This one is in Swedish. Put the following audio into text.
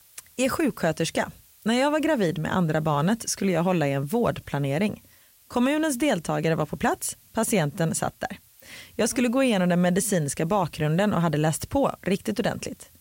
Är sjuksköterska. När jag var gravid med andra barnet skulle jag hålla i en vårdplanering. Kommunens deltagare var på plats, patienten satt där. Jag skulle gå igenom den medicinska bakgrunden och hade läst på riktigt ordentligt.